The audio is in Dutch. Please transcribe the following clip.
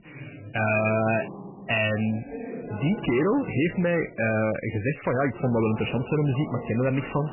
Uh, en die kerel heeft mij uh, gezegd van, ja, ik vond dat wel interessant zijn, de muziek, maar ik kende daar niks van.